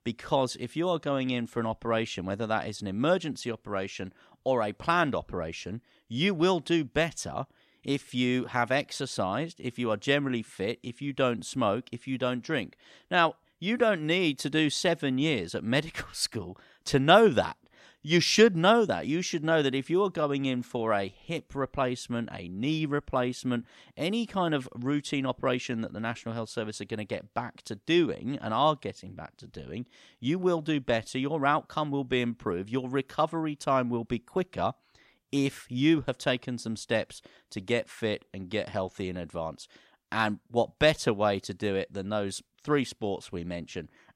Because if you are going in for an operation, whether that is an emergency operation or a planned operation, you will do better if you have exercised, if you are generally fit, if you don't smoke, if you don't drink. Now, you don't need to do seven years at medical school to know that. You should know that. You should know that if you're going in for a hip replacement, a knee replacement, any kind of routine operation that the National Health Service are going to get back to doing and are getting back to doing, you will do better. Your outcome will be improved. Your recovery time will be quicker if you have taken some steps to get fit and get healthy in advance. And what better way to do it than those three sports we mentioned?